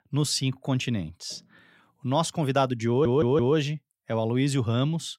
nos cinco continentes. O nosso convidado de hoje é o Aloísio Ramos,